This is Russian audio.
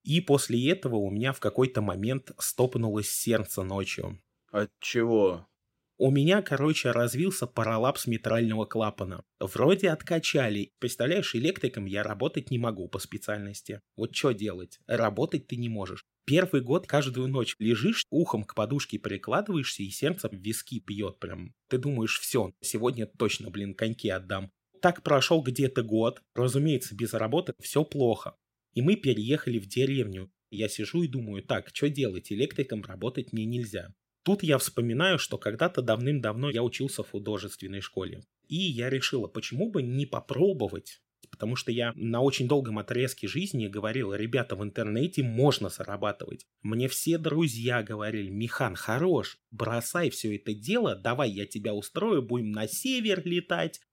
и после этого у меня в какой-то момент стопнулось сердце ночью. От чего? У меня, короче, развился параллапс митрального клапана. Вроде откачали. Представляешь, электриком я работать не могу по специальности. Вот что делать? Работать ты не можешь. Первый год каждую ночь лежишь, ухом к подушке прикладываешься и сердцем виски пьет прям. Ты думаешь, все, сегодня точно, блин, коньки отдам так прошел где-то год, разумеется, без работы все плохо. И мы переехали в деревню. Я сижу и думаю, так, что делать, электриком работать мне нельзя. Тут я вспоминаю, что когда-то давным-давно я учился в художественной школе. И я решила, почему бы не попробовать Потому что я на очень долгом отрезке жизни говорил, ребята, в интернете можно зарабатывать. Мне все друзья говорили, Михан, хорош, бросай все это дело, давай я тебя устрою, будем на север летать,